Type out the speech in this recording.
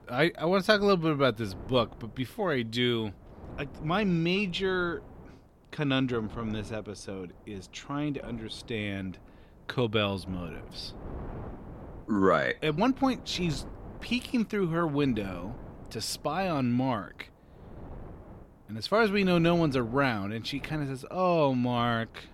I, I want to talk a little bit about this book, but before I do, my major conundrum from this episode is trying to understand cobell's motives right at one point she's peeking through her window to spy on mark and as far as we know no one's around and she kind of says oh mark